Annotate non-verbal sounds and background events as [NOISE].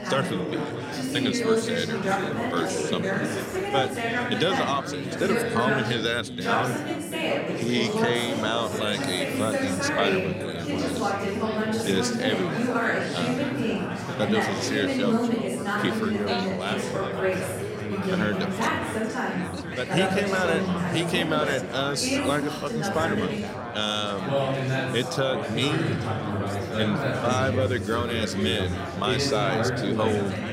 Starts with a V. I think it's verse said or verse something, but it does the opposite. Instead of calming his ass down, he came out like a fucking spider monkey and was just everywhere. Um, thought this was a serious show. Kiefer, you're uh-huh. laughing. I heard the... [LAUGHS] but he came out at he came out at us like a fucking spider monkey. Um It took me. And five other grown ass men, my size, to hold